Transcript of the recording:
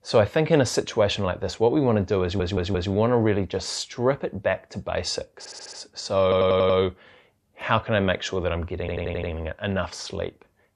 So I think in a situation like this, what we want to do is we want to really just strip it back to basics so how can I make sure that i 'm getting enough sleep?